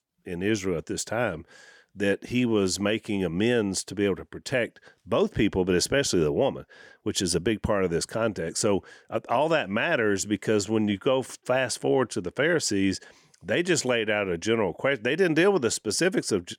in Israel at this time. That he was making amends to be able to protect both people, but especially the woman, which is a big part of this context. So, all that matters because when you go fast forward to the Pharisees, they just laid out a general question. They didn't deal with the specifics